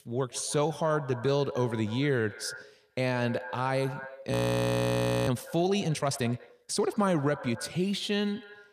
worked so hard to build over the years. And I am fully entrusting sort of my reputation